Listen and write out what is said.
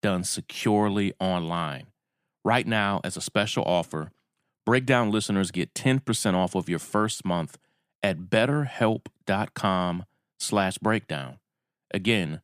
done securely online. right now, as a special offer, breakdown listeners get 10% off of your first month at betterhelp.com slash breakdown. again,